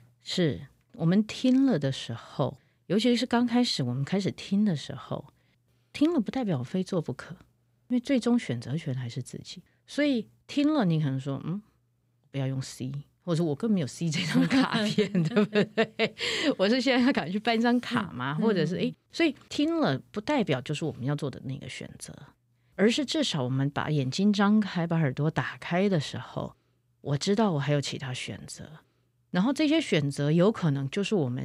嗯，是我们听了的时候，尤其是刚开始我们开始听的时候，听了不代表非做不可，因为最终选择权还是自己，所以听了你可能说，嗯。要用 C，或者我更没有 C 这张卡片，对不对？我是现在要敢去办一张卡吗？嗯、或者是哎，所以听了不代表就是我们要做的那个选择，而是至少我们把眼睛张开，把耳朵打开的时候，我知道我还有其他选择，然后这些选择有可能就是我